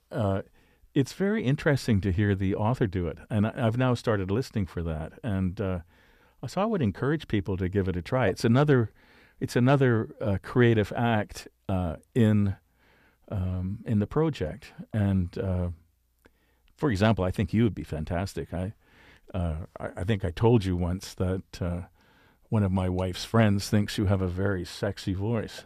uh, it's very interesting to hear the author do it. And I, I've now started listening for that. And, uh, so I would encourage people to give it a try. It's another, it's another, uh, creative act, uh, in, um, in the project and, uh, for example, I think you would be fantastic. I, uh, I, I think I told you once that uh, one of my wife's friends thinks you have a very sexy voice.